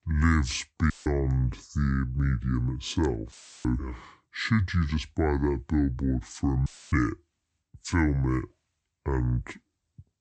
lives beyond the medium itself. yeah. should you just buy that billboard for a minute, film it, and